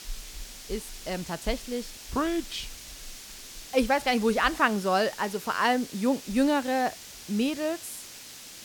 ist ähm, tatsächlich Breach. ich weiß gar nicht wo ich anfangen soll also vor allem jung, jüngere Mädels